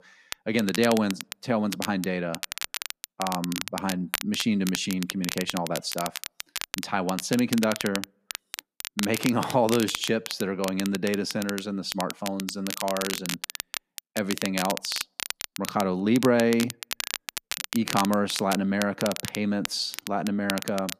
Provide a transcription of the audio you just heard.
again, the tailwinds, tailwinds behind data, um, behind machine-to-machine communication, all that stuff. And Taiwan Semiconductor making all those chips that are going in the data centers and the smartphones and the cars and everything else. Mercado Libre, e-commerce, Latin America, payments, Latin America,